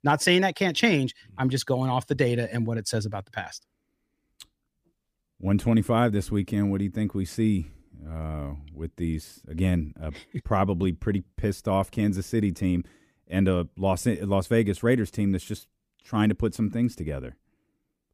Not saying that can't change. I'm just going off the data and what it says about the past. 125 this weekend. What do you think we see uh, with these, again, a probably pretty pissed off Kansas City team and a Las, Las Vegas Raiders team that's just trying to put some things together?